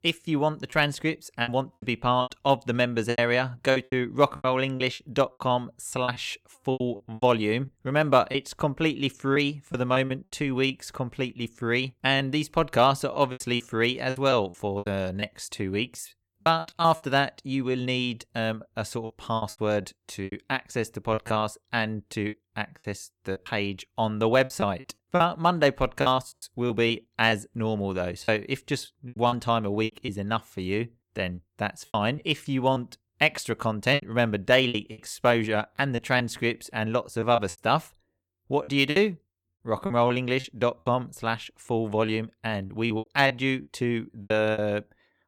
If you want the transcripts and want to be part of the members area, go to rock and dot com slash full volume. Remember it's completely free for the moment, two weeks completely free. And these podcasts are obviously free as well for the next two weeks. But after that, you will need um, a sort of password to access the podcast and to access the page on the website. But Monday podcasts will be as normal, though. So if just one time a week is enough for you, then that's fine. If you want extra content, remember daily exposure and the transcripts and lots of other stuff. What do you do? Rock'n'rollenglish.com dot com slash full volume, and we will add you to the